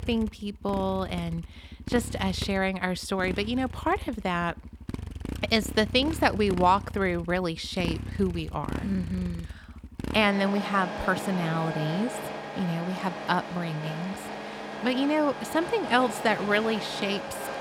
people and just uh, sharing our story. But you know, part of that is the things that we walk through really shape who we are. Mm-hmm and then we have personalities you know we have upbringings but you know something else that really shapes